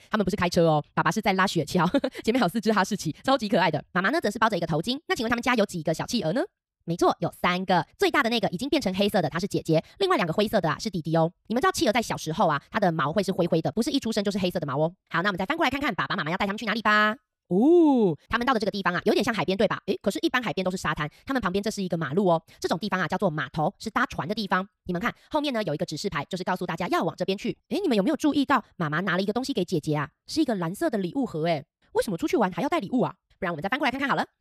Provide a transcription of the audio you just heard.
他们不是开车哦，爸爸是在拉雪橇，前面好四只哈士奇，超级可爱的。妈妈呢，则是包着一个头巾。那请问他们家有几个小企鹅呢？没错，有三个，最大的那个已经变成黑色的，它是姐姐；另外两个灰色的啊，是弟弟哦。你们知道，企鹅在小时候啊，它的毛会是灰灰的，不是一出生就是黑色的毛哦。好，那我们再翻过来看看爸爸妈妈要带他们去哪里吧。哦，他们到的这个地方啊，有一点像海边，对吧？诶，可是，一般海边都是沙滩，他们旁边这是一个马路哦。这种地方啊，叫做码头，是搭船的地方。你们看后面呢，有一个指示牌，就是告诉大家要往这边去。诶，你们有没有注意到妈妈拿了一个东西给姐姐啊？是一个蓝色的礼物盒。诶，为什么出去玩还要带礼物啊？不然我们再翻过来看看好了。